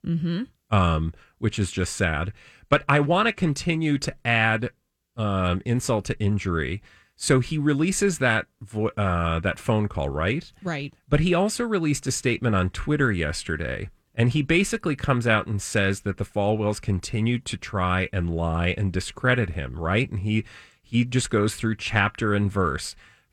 Mm-hmm. Um, which is just sad. But I want to continue to add um, insult to injury. So he releases that vo- uh, that phone call, right? Right. But he also released a statement on Twitter yesterday, and he basically comes out and says that the Falwells continued to try and lie and discredit him, right? And he he just goes through chapter and verse.